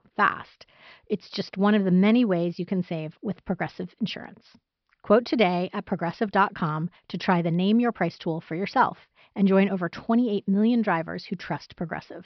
fast. It's just one of the many ways you can save with Progressive Insurance. Quote today at progressive.com to try the name your price tool for yourself and join over 28 million drivers who trust